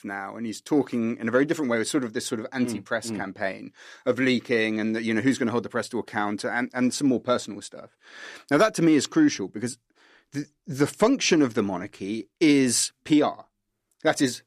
now and he's talking in a very different way with sort of this sort of anti-press mm-hmm. campaign of leaking and that you know who's going to hold the press to account and, and some more personal stuff. Now that to me is crucial because the the function of the monarchy is PR. That is